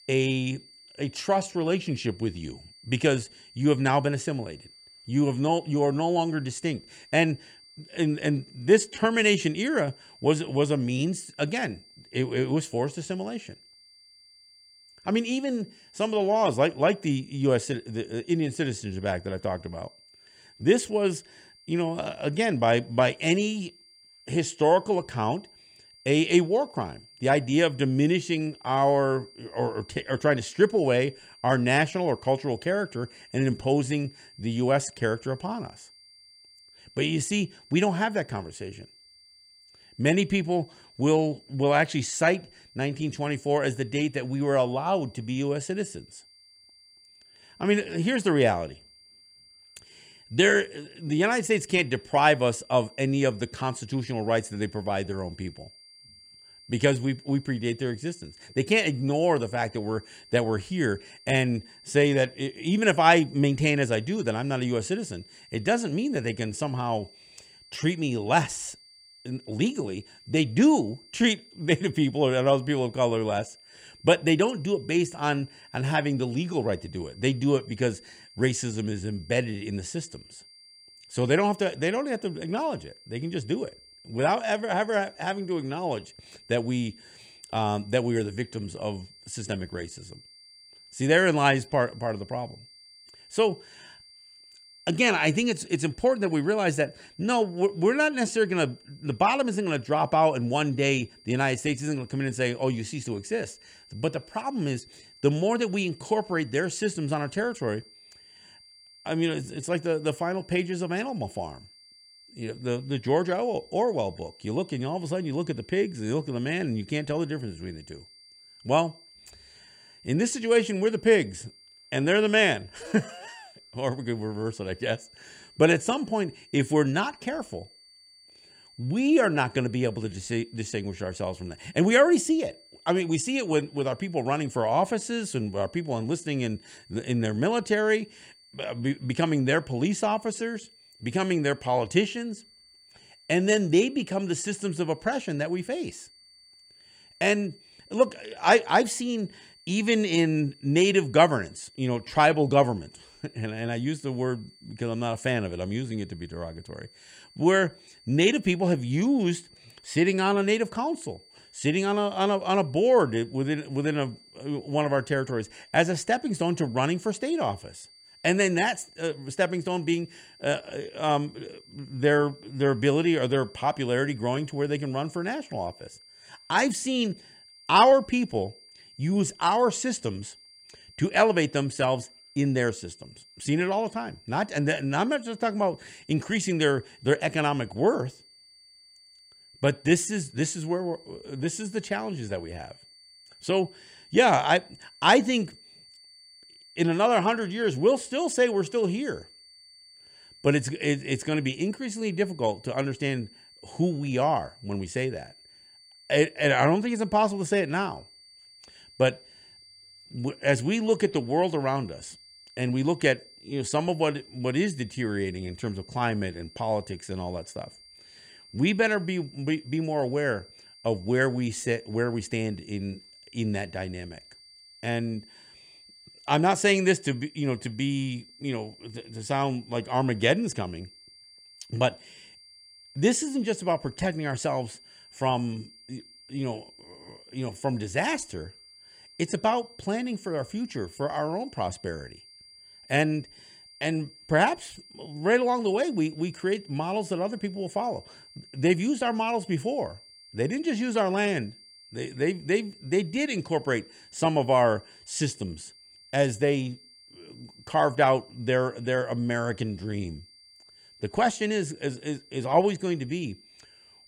a, a trust relationship with you because you have now been assimilated. You have no, you are no longer distinct, and and and this termination era was, was a means again. It, it was forced assimilation. i mean, even some of the laws, like, like the u.s. The indian citizenship act that i talked about, this was, you know, uh, again, by, by any historical account, a, a war crime. the idea of diminishing our, or, or, t- or trying to strip away our national or cultural character and imposing the u.s. character upon us. but, you see, we don't have that conversation. Many people will, will actually cite 1924 as the date that we were allowed to be US citizens. I mean, here's the reality They're, the United States can't deprive us of any of the constitutional rights that they provide their own people because we, we predate their existence. They can't ignore the fact that we're, that we're here and say that even if I maintain as I do that I'm not a US citizen, it doesn't mean that they can somehow treat me less. And legally, they do treat native people and other people of color less, but they don't do it based on on having the legal right to do it. They do it because racism is embedded in the systems, so they don't have to. They don't have to acknowledge it. They can just do it without ever ever ha- having to acknowledge that we um, that we are the victims of systemic racism. See, therein lies part part of the problem. So. Again, I think it's, it's important that we realize that no, we're, we're not necessarily going to, the bottom isn't going to drop out and one day the United States isn't going to come in and say, oh, you cease to exist. But the problem is the more that we incorporate their systems on our territory, I mean, it's, it's like the, the final pages of Animal Farm, you know, the, the George Orwell book. You look and all of a sudden you look at the pigs and you look at the man and you can't tell the difference between the two. Well, in this situation, we're the pigs and they're the man. Or we could reverse it, I guess, but at some point, if we 're not careful, we are not going to be able to dis- distinguish ourselves from that and we already see it. I mean we see it with, with our people running for offices and our people enlisting in in their military, be- becoming their police officers, becoming their politicians, and then they become the systems of oppression that we face and look I, i've seen even in native governance you know tribal government. And, and I use the word because I'm not a fan of it, I'm using it to be derogatory, where Native people have used sitting on a native council, sitting on a, on a, on a board within, within a, one of our territories as a stepping stone to running for state office. And then that's a stepping stone being uh, um, their their ability or their popularity growing to where they can run for national office. I've seen our people use our systems to elevate themselves, in their systems. Seen it all the time. Not and, the, and I'm not just talking about increasing their their economic worth. But this is this is where we're, this is the challenges that we have. So, yeah, I I think in another 100 years we'll still say we're still here. But it's it, it's going to be increasingly difficult to understand who we are when we say that. And, and I don't think it's impossible to say it now. But as we look at the world around us, and we look at you know, some of what, what is deteriorating in terms of climate and politics and all that stuff. We better be, be more aware of where we, sit, where we stand in, in that dynamic. And I'm not saying this to, be, you know, to, be, you know, th- to sound like Armageddon's coming, but this isn't just about protecting ourselves from, you know, you know, from disaster, it's about planning for our future, for our own prosperity. And and perhaps right along the way we we create models that other people will follow. They've used our models before. They didn't just use our land. They they they they did incorporate some of our systems as they carved out their their American dream. The question is is is, is always going to be,